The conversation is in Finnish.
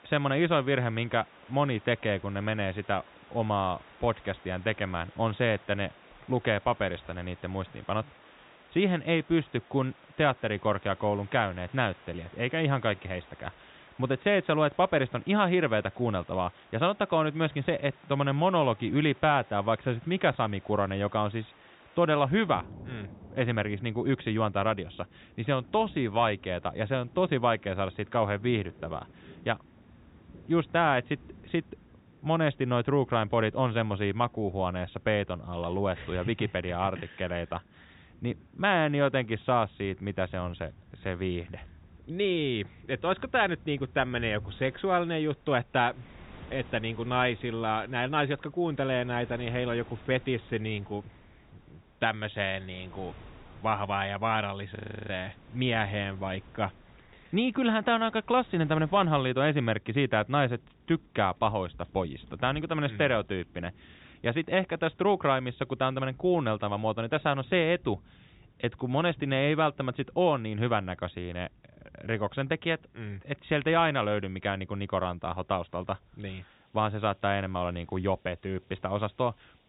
semmoinen iso virhe, minkä moni tekee, kun ne menee sitä omaa podcastiaan tekemään, on se, että ne lukee paperista ne niiden muistiinpanot, Siihen ei pysty kuin teatterikorkeakoulun käyneet näyttelijät, eikä ihan kaikki heistäkään. Mutta et se, että sä luet paperista, on ihan hirveätä kuunneltavaa. Ja sanottakoon nyt myöskin se, että monologi ylipäätään, vaikka sä sit mikä Sami Kuronen, joka on siis todella hyvä mm. esimerkiksi niin yksi juontaa radiossa, niin se on tosi vaikeaa ja se on tosi vaikea saada siitä kauhean viihdyttävää. Ja just tämä, että sit, sit Monesti noit True Crime-podit on semmoisia makuuhuoneessa peiton alla luettuja Wikipedia-artikkeleita niin mä en jotenkin saa siitä, mitä se on se, se viihde. Niin, että olisiko tämä nyt niinku tämmöinen joku seksuaalinen juttu, että, että niinku naisilla, näillä naisilla, jotka kuuntelee näitä, niin heillä on joku fetissi niinku tämmöiseen niinku, vahvaan ja vaaralliseen mieheen vaikka. Niin, kyllähän tämä on aika klassinen tämmöinen vanhan liiton esimerkki siitä, että naiset tykkää pahoista pojista. Tämä on niinku tämmöinen stereotyyppinen. Mm. Ja sitten ehkä tässä true crimeissa, kun tämä on tämmöinen kuunneltava muoto, niin tässä on se etu, et kun monesti ne ei välttämättä sit ole niin hyvännäköisiä ne rikoksen tekijät, mm. että sieltä ei aina löydy mikään niinku nikorantaa taustalta, niin. vaan se saattaa enemmän olla niinku jope-tyyppistä osastoa.